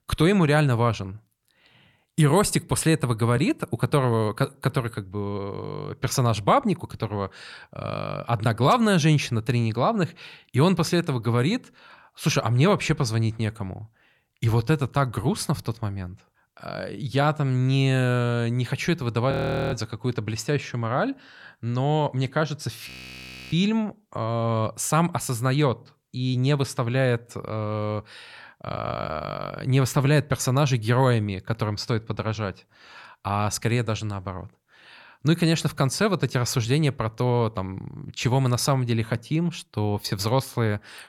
кто ему реально важен. И Ростик после этого говорит, у которого, который как бы персонаж бабник, у которого одна главная женщина, три неглавных, и он после этого говорит, слушай, а мне вообще позвонить некому. И вот это так грустно в тот момент. Я там не, не хочу этого давать за какую-то блестящую мораль, но мне кажется, фильм сам осознает и не выставляет не выставляет персонажей героями, которым стоит подражать а скорее даже наоборот. Ну и, конечно, в конце вот эти рассуждения про то, там, чего мы на самом деле хотим, что все взрослые,